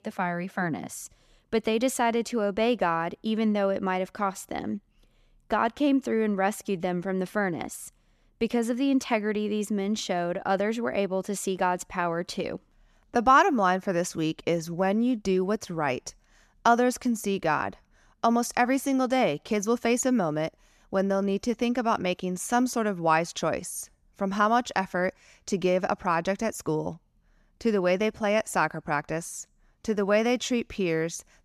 the fiery furnace, but they decided to obey God, even though it might have cost them. God came through and rescued them from the furnace. Because of the integrity these men showed, others were able to see God's power too. The bottom line for this week is when you do what's right, others can see God. Almost every single day, kids will face a moment when they'll need to think about making some sort of wise choice from how much effort to give a project at school, to the way they play at soccer practice, to the way they treat peers